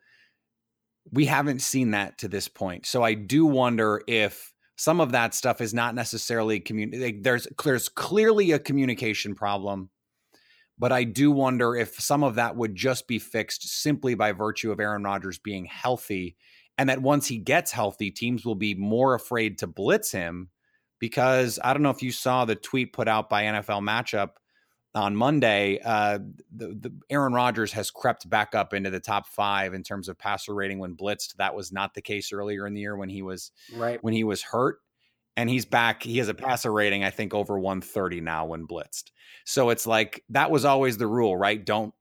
We haven't seen that to this point. So I do wonder if some of that stuff is not necessarily community. There's, there's clearly a communication problem, but I do wonder if some of that would just be fixed simply by virtue of Aaron Rodgers being healthy. And that once he gets healthy, teams will be more afraid to blitz him because I don't know if you saw the tweet put out by NFL matchup. On Monday, uh, the, the Aaron Rodgers has crept back up into the top five in terms of passer rating when blitzed. That was not the case earlier in the year when he was right. when he was hurt, and he's back. He has a passer rating I think over 130 now when blitzed. So it's like that was always the rule, right? Don't